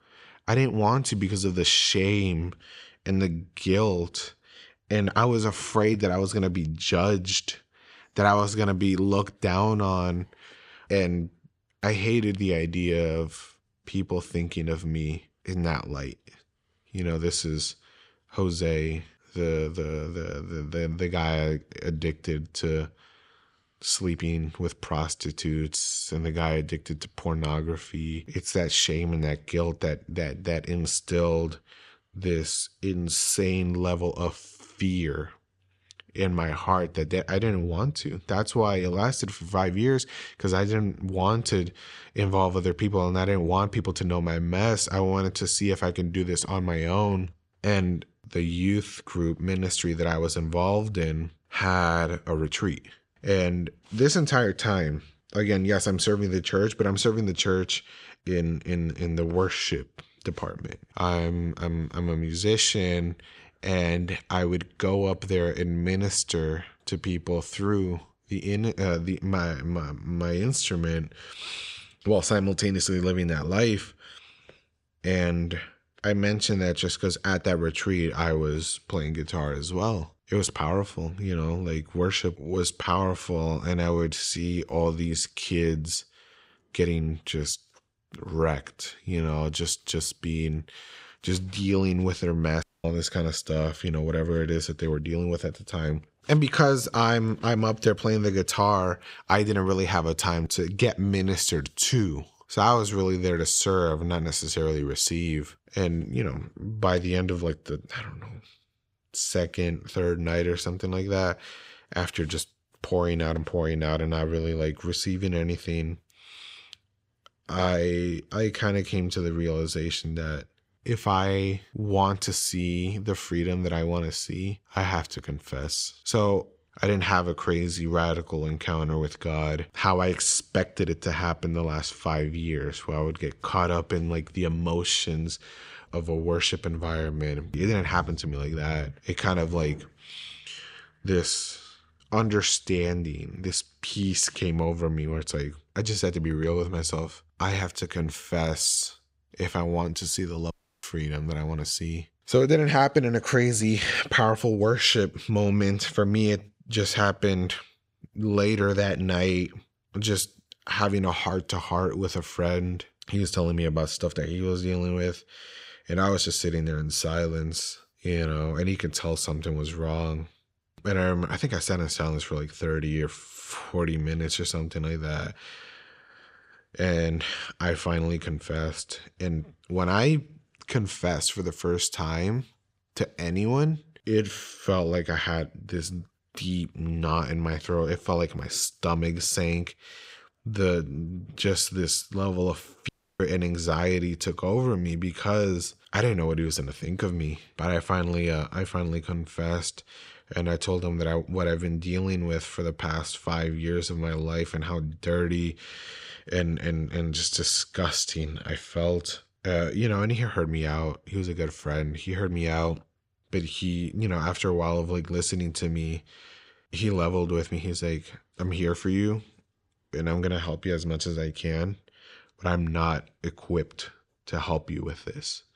i didn't want to because of the shame and the guilt and I was afraid that I was gonna be judged, that I was gonna be looked down on. And I hated the idea of people thinking of me in that light. You know, this is Jose, the the, the the the guy addicted to sleeping with prostitutes and the guy addicted to pornography. It's that shame and that guilt that that that instilled this insane level of fear fear in my heart that they, i didn't want to that's why it lasted for five years because i didn't want to involve other people and i didn't want people to know my mess i wanted to see if i can do this on my own and the youth group ministry that i was involved in had a retreat and this entire time again yes i'm serving the church but i'm serving the church in in in the worship department i'm i'm, I'm a musician and i would go up there and minister to people through the in uh, the my, my my instrument while simultaneously living that life and i mentioned that just cuz at that retreat i was playing guitar as well it was powerful you know like worship was powerful and i would see all these kids getting just wrecked you know just just being just dealing with their mess all this kind of stuff you know whatever it is that they were dealing with at the time and because i'm i'm up there playing the guitar i didn't really have a time to get ministered to so i was really there to serve not necessarily receive and you know by the end of like the i don't know second third night or something like that after just pouring out and pouring out and not really like receiving anything i i kind of came to the realization that if I want to see the freedom that I want to see, I have to confess. So I didn't have a crazy radical encounter with God, how I expected it to happen the last five years, where I would get caught up in like the emotions of a worship environment. It didn't happen to me like that. It kind of like this understanding, this peace came over me where it's like, I just had to be real with myself. I have to confess. If I want to see the level freedom that I want to see, so it didn't happen in a crazy, powerful worship moment. For me, it just happened later that night, just having a heart to heart with a friend. He was telling me about stuff that he was dealing with, and I was just sitting there in silence, you know, and he could tell something was wrong. And I, remember, I think I sat in silence for like 30 or 40 minutes or something like that. And I finally confessed. And when I confessed for the first time to anyone, it felt like I had this deep knot in my throat. It felt like my stomach sank. The just this level of fear and anxiety took over me because I didn't know what he was going to think of me. But I finally, uh, I finally confessed. And I told him that I what I've been dealing with for the past five years of my life, and how dirty, and and and just disgusting I felt, uh, you know. And he heard me out. He was a good friend. He heard me out. But he, you know, after a while of like listening to me, he leveled with me. He's like, "I'm here for you, and I'm gonna help you as much as I can, but I'm not equipped to help you with this.